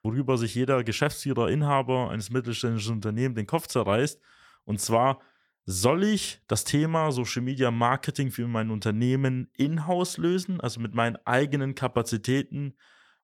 worüber sich jeder Geschäftsführer, Inhaber eines mittelständischen Unternehmens den Kopf zerreißt. Und zwar. Soll ich das Thema Social Media Marketing für mein Unternehmen in-house lösen, also mit meinen eigenen Kapazitäten